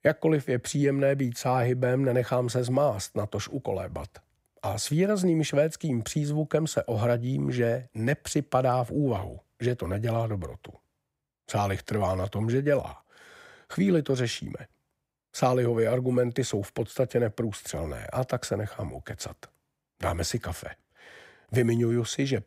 Jakkoliv je příjemné být sáhybem, nenechám se zmást, to,ž ukolébat a s výrazným švédským přízvukem se ohradím, že nepřipadá v úvahu, že to nedělá dobrotu. Sálich trvá na tom, že dělá. Chvíli to řešíme. Sálihovy argumenty jsou v podstatě neprůstřelné a tak se nechám ukecat. Dáme si kafe. Vymiňuju si, že